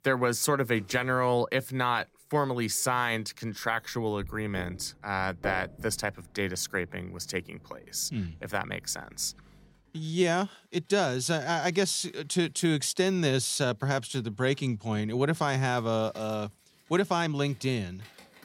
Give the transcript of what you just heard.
there was sort of a general, if not formally signed, contractual agreement uh, that this type of data scraping was taking place. Mm. If that makes sense? Yeah, it does. I, I guess to to extend this, uh, perhaps to the breaking point, what if I have a, a what if I'm LinkedIn?